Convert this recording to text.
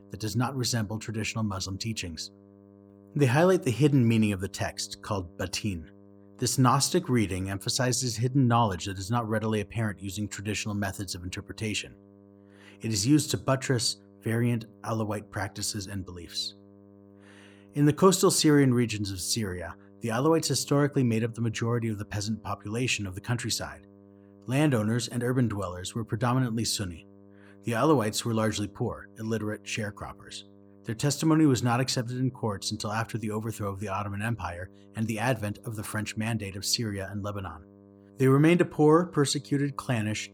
that does not resemble traditional Muslim teachings. They highlight the hidden meaning of the text, called Batin. This Gnostic reading emphasizes hidden knowledge that is not readily apparent using traditional methods of interpretation. It is used to buttress variant Alawite practices and beliefs. In the coastal Syrian regions of Syria, the Alawites historically made up the majority of the peasant population of the countryside. Landowners and urban dwellers were predominantly Sunni. The Alawites were largely poor, illiterate sharecroppers. Their testimony was not accepted in courts until after the overthrow of the Ottoman Empire and the advent of the French Mandate of Syria and Lebanon. They remained a poor, persecuted, clannish,